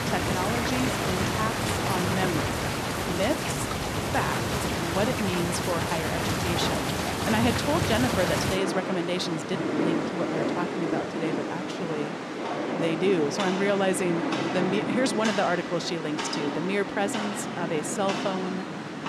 technologies impacts on memory myths facts and what it means for higher education. And I had told Jennifer that today's recommendations didn't link to what we were talking about today, but actually they do. So I'm realizing the me- Here's one of the articles she links to, The Mere Presence of a Cell Phone